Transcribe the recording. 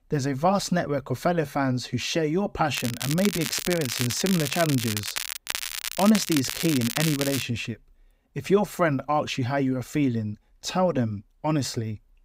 There's a vast network of fellow fans who share your passion and may be experiencing similar challenges. Honesty is key in any relationship. If your friend asks you how you are feeling, tell them honestly.